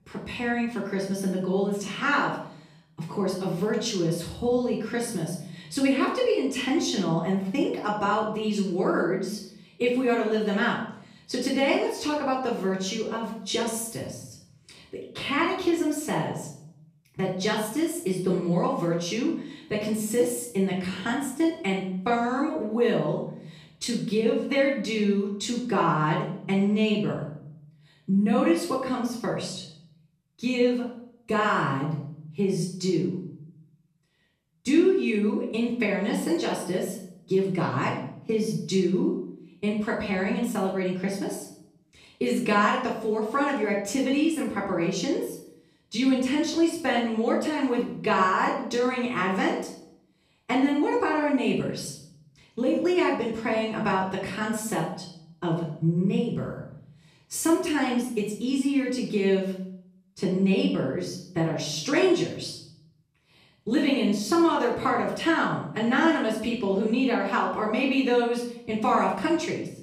preparing for Christmas. And the goal is to have of course a virtuous holy christmas so we have to be intentional and think about these words if we are to live them out so today let's talk about the virtue of justice the catechism says that justice is the moral virtue that consists in the constant and firm will to give their due to god and neighbor notice what comes first give god his due. Do you, in fairness and justice, give God his due in preparing and celebrating Christmas? Is God at the forefront of your activities and preparations? Do you intentionally spend more time with God during Advent? And then what about our neighbors? Lately, I've been praying about the concept of neighbor. Sometimes it's easier to give. To neighbors that are strangers living in some other part of town, anonymous people who need our help, or maybe those in far off countries.